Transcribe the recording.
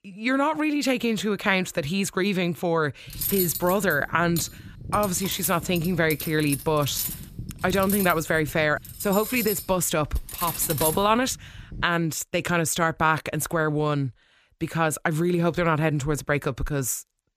you're not really taking into account that he's grieving for his brother. And obviously, she's not thinking very clearly, but I don't think that was very fair. So, hopefully, this bust up pops the bubble on it and they kind of start back and square one because I really hope they're not heading towards a breakup because